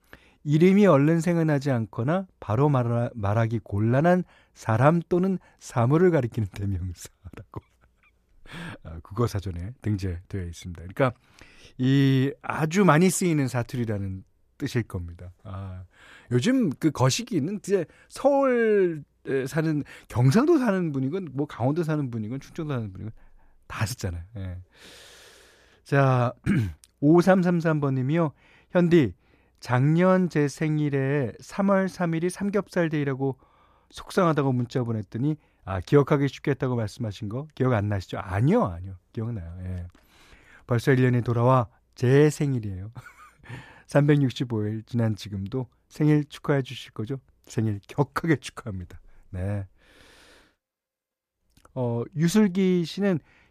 이름이 얼른 생각나지 않거나 바로 말하, 말하기 곤란한 사람 또는 사물을 가리키는 대명사라고 국어사전에 등재되어 있습니다. 그러니까 이 아주 많이 쓰이는 사투리라는 뜻일 겁니다. 아, 요즘 그 거식기는 이제 서울 에사는 경상도 사는 분이건 뭐 강원도 사는 분이건 충청도 사는 분이건 다셨잖아요 예. 자, 5333번 님이요. 현디 작년 제 생일에 3월 3일이 삼겹살 데이라고 속상하다고 문자 보냈더니 아, 기억하기 쉽겠다고 말씀하신 거 기억 안 나시죠? 아니요, 아니요. 기억나요. 예. 벌써 1년이 돌아와 제 생일이에요. 365일 지난 지금도 생일 축하해 주실 거죠? 생일 격하게 축하합니다. 네. 어, 유슬기 씨는